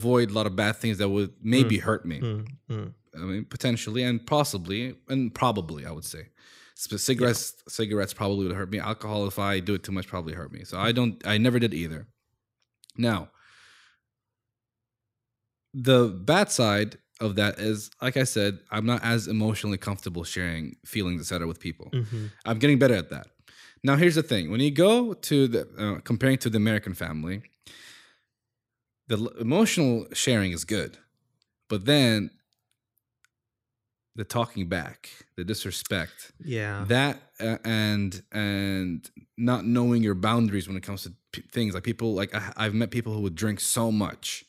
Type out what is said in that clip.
a lot of bad things that would maybe mm. hurt me. Mm. Mm. I mean, potentially and possibly and probably, I would say. Cigarettes, yeah. cigarettes probably would hurt me. Alcohol, if I do it too much, probably hurt me. So I don't. I never did either. Now, the bad side of that is, like I said, I'm not as emotionally comfortable sharing feelings, etc., with people. Mm-hmm. I'm getting better at that. Now, here's the thing: when you go to the uh, comparing to the American family, the emotional sharing is good, but then the talking back the disrespect yeah that uh, and and not knowing your boundaries when it comes to p- things like people like I, i've met people who would drink so much